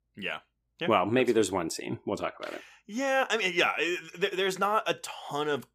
Yeah. Yeah, well, maybe absolutely. there's one scene we'll talk about it. Yeah, I mean, yeah, there's not a ton of